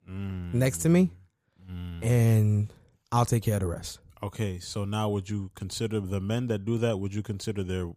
mm. next to me, mm. and I'll take care of the rest. Okay, so now would you consider the men that do that? Would you consider their